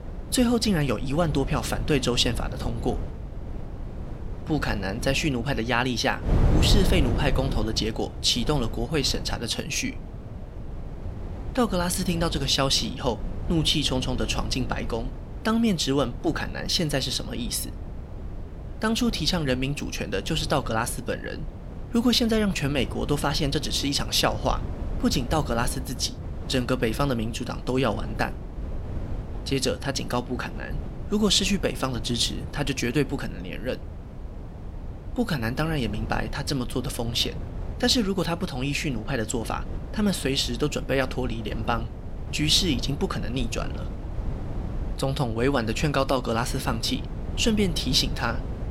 ，最后竟然有一万多票反对州宪法的通过。布坎南在蓄奴派的压力下，无视废奴派公投的结果，启动了国会审查的程序。道格拉斯听到这个消息以后，怒气冲冲地闯进白宫，当面质问布坎南现在是什么意思。当初提倡人民主权的就是道格拉斯本人。如果现在让全美国都发现这只是一场笑话，不仅道格拉斯自己，整个北方的民主党都要完蛋。接着，他警告布坎南，如果失去北方的支持，他就绝对不可能连任。布坎南当然也明白他这么做的风险，但是如果他不同意蓄奴派的做法，他们随时都准备要脱离联邦，局势已经不可能逆转了。总统委婉地劝告道格拉斯放弃，顺便提醒他。